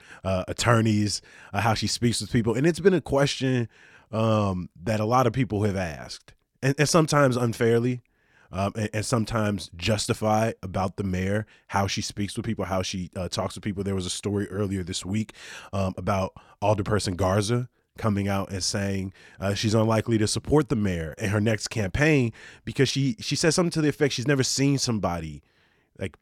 attorneys, uh, how she speaks with people, and it's been a question um, that a lot of people have asked, and, and sometimes unfairly. Um, and, and sometimes justify about the mayor, how she speaks with people, how she uh, talks with people. There was a story earlier this week um, about Alderperson Garza coming out and saying uh, she's unlikely to support the mayor in her next campaign because she she says something to the effect she's never seen somebody like